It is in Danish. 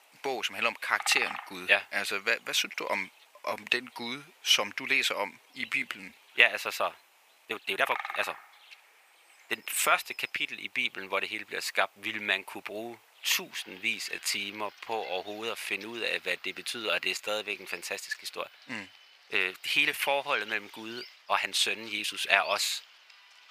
bog, som handler om karakteren Gud. Ja. Altså, hvad, hvad synes du om, om den Gud, som du læser om i Bibelen? Ja, altså så. Det er jo, det er jo derfor, altså, den første kapitel i Bibelen, hvor det hele bliver skabt, ville man kunne bruge tusindvis af timer på overhovedet at finde ud af, hvad det betyder, og det er stadigvæk en fantastisk historie. Mm. Øh, hele forholdet mellem Gud og hans søn, Jesus, er også